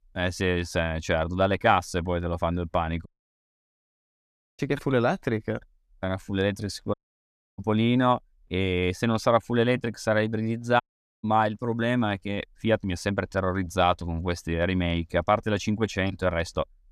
Eh sì, sì certo, dalle casse poi te lo fanno il panico, Dice che è Full Electric? Sarà Full Electric sicuramente, Topolino. E se non sarà Full Electric sarà ibridizzata. Ma il problema è che Fiat mi ha sempre terrorizzato con questi remake, a parte la 500 e il resto.